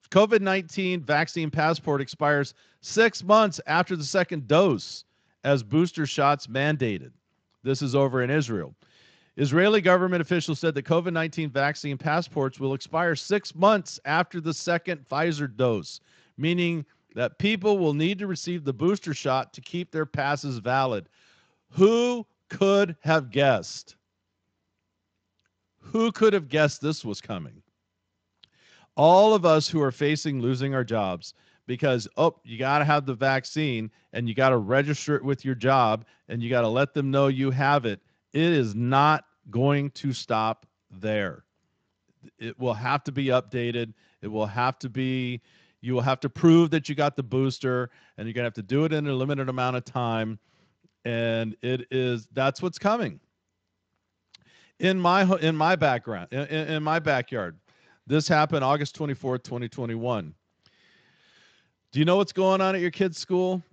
COVID 19 vaccine passport expires six months after the second dose, as booster shots mandated. This is over in Israel. Israeli government officials said that COVID 19 vaccine passports will expire six months after the second Pfizer dose, meaning that people will need to receive the booster shot to keep their passes valid. Who could have guessed who could have guessed this was coming? All of us who are facing losing our jobs because, oh, you got to have the vaccine and you got to register it with your job and you got to let them know you have it. It is not going to stop there, it will have to be updated. It will have to be, you will have to prove that you got the booster and you're gonna have to do it in a limited amount of time and it is that's what's coming in my in my background in, in my backyard this happened august 24 2021 do you know what's going on at your kids school